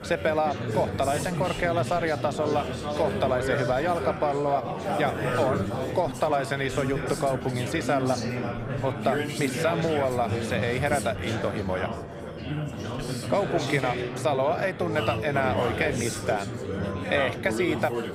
Se pelaa kohtalaisen korkealla sarjatasolla, kohtalaisen hyvää jalkapalloa ja on kohtalaisen iso juttu kaupungin sisällä, mutta missään muualla se ei herätä intohimoja. Kaupunkina Saloa ei tunneta enää oikein mistään. Ehkä siitä,